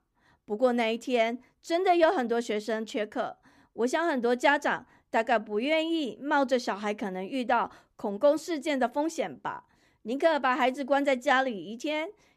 。不过那一天真的有很多学生缺课，我想很多家长大概不愿意冒着小孩可能遇到恐攻事件的风险吧，宁可把孩子关在家里一天